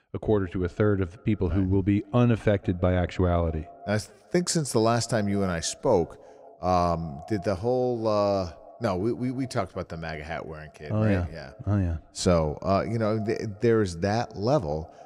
a quarter to a third of the people right. who will be unaffected by actuality i think since the last time you and i spoke um, did the whole uh, no we, we, we talked about the maga hat wearing kid oh, right yeah. yeah oh yeah so uh, you know th- there's that level